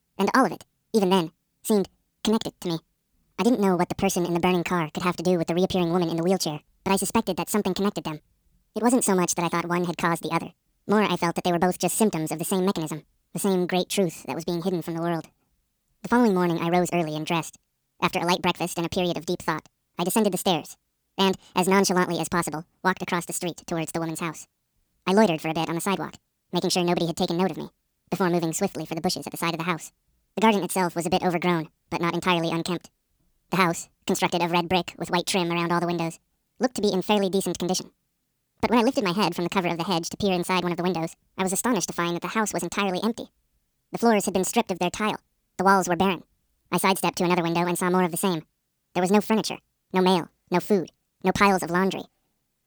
And all of it, even then, seemed connected to me. I didn't know what the person in the burning car could have to do with the reappearing woman in the wheelchair, but I suspected that something connected them. It wasn't so much that I thought one had caused the other; more I felt that they were both just symptoms of the same mechanism, the same great truth that was being hidden from the world. The following morning I rose early and dressed. After a light breakfast and a period of deep thought, I descended the stairs, and, as nonchalantly as possible, walked across the street towards the woman's house. I loitered for a bit on the sidewalk making sure nobody had taken note of me, before moving swiftly for the bushes at the side of the house. The garden itself was a bit overgrown, but not entirely unkempt. The house, constructed of red brick with white trim around all the windows, looked to be in fairly decent condition; but when I lifted my head from the cover of the hedge to peer inside one of the windows, I was astonished to find that the house was entirely empty. The floors had been stripped of their tile. The walls were barren. I sidestepped to another window and saw more of the same. There was no furniture, no mail, no food, no piles of laundry.